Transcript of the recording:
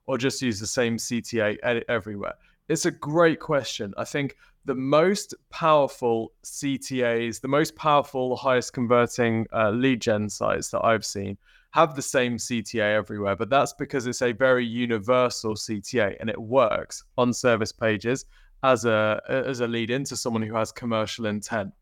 Or just use the same CTA everywhere? It's a great question. I think the most powerful CTAs, the most powerful, highest converting uh, lead gen sites that I've seen, have the same CTA everywhere. But that's because it's a very universal CTA and it works on service pages as a as a lead in to someone who has commercial intent